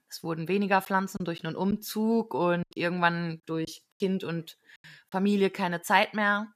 Es wurden weniger Pflanzen durch einen Umzug und irgendwann durch Kind und Familie keine Zeit mehr,